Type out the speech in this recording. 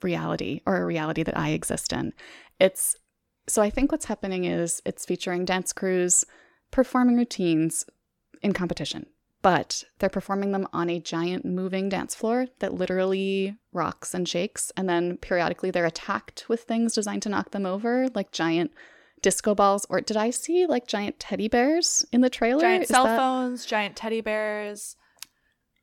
reality or a reality that I exist in. It's so I think what's happening is it's featuring dance crews performing routines in competition, but they're performing them on a giant moving dance floor that literally rocks and shakes. And then periodically, they're attacked with things designed to knock them over, like giant, Disco balls, or did I see like giant teddy bears in the trailer? Giant Is cell that... phones, giant teddy bears.